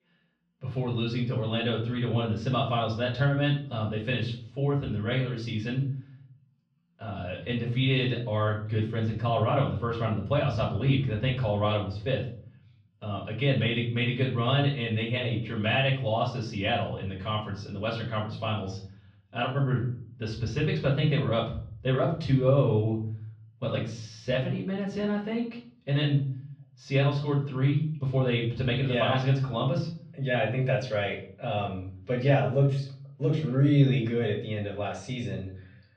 before losing to Orlando three to one in the semifinals of that tournament. Uh, they finished fourth in the regular season. Uh, and defeated our good friends in colorado in the first round of the playoffs i believe because i think colorado was fifth uh, again made a, made a good run and they had a dramatic loss to seattle in the conference in the western conference finals i don't remember the specifics but i think they were up they were up 2-0 what like 70 minutes in i think and then seattle scored three before they to make it to yeah. the finals against columbus yeah i think that's right um, but yeah looked looked really good at the end of last season